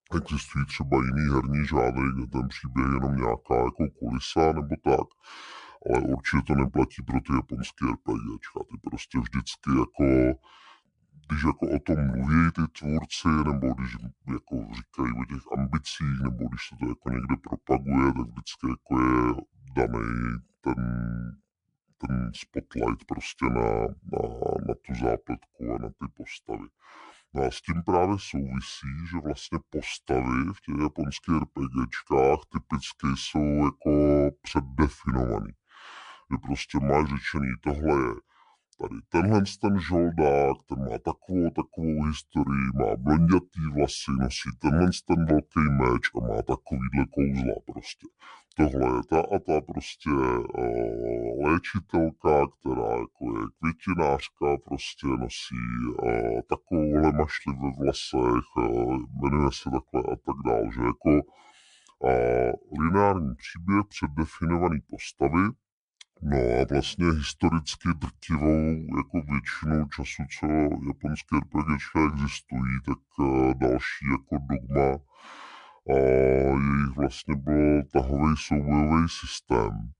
Existují třeba jiný herní žádry, kde ten příběh je jenom nějaká jako kulisa nebo tak, ale určitě to neplatí pro ty japonské RPG. Ty prostě vždycky jako, když jako o tom mluví ty tvůrci, nebo když jako říkají o těch ambicích, nebo když se to jako někde propaguje, tak vždycky jako je daný ten, ten spotlight prostě na, na, na, tu zápletku a na ty postavy. No a s tím právě souvisí, že vlastně postavy v těch japonských RPGčkách typicky jsou jako předdefinovaný. Že prostě máš řečený, tohle je Tady tenhle ten žoldák, ten má takovou takovou historii, má blondětý vlasy, nosí tenhle ten velký meč a má takovýhle kouzla prostě. Tohle je ta a ta prostě uh, léčitelka, která jako je květinářka, prostě nosí uh, takovouhle mašli ve vlasech, uh, jmenuje se takhle a tak dál, že jako uh, lineární příběh předdefinovaný postavy, No a vlastně historicky drtivou jako většinou času, co japonské RPG existují, tak další jako dogma a jejich vlastně byl tahový soubojový systém.